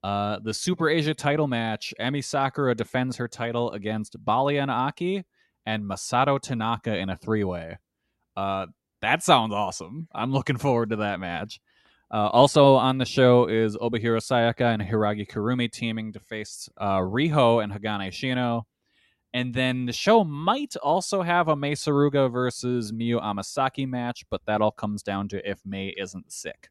the super asia title match emi sakura defends her title against balianaki and masato tanaka in a three-way uh, that sounds awesome i'm looking forward to that match uh, also on the show is obahiro sayaka and hiragi kurumi teaming to face uh, riho and hagane shino and then the show might also have a Saruga versus miyu amasaki match but that all comes down to if may isn't sick